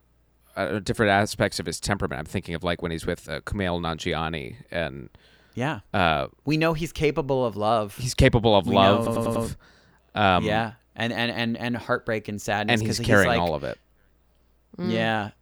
uh, uh, different aspects of his temperament. I'm thinking of like when he's with uh, Kumail Nanjiani, and yeah, uh, we know he's capable of love. He's capable of we love. Um, yeah, and, and and and heartbreak and sadness. And he's carrying he's like, all of it. Mm. yeah